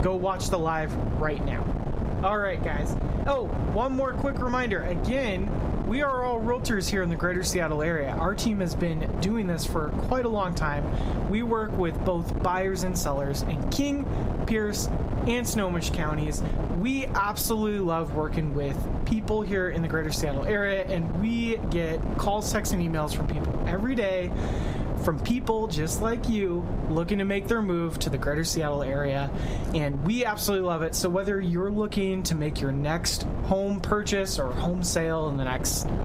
go watch the live right now. All right, guys. Oh, one more quick reminder again. We are all realtors here in the Greater Seattle area. Our team has been doing this for quite a long time. We work with both buyers and sellers in King, Pierce, and Snohomish counties. We absolutely love working with people here in the Greater Seattle area, and we get calls, texts, and emails from people every day from people just like you looking to make their move to the Greater Seattle area, and we absolutely love it. So whether you're looking to make your next home purchase or home sale in the next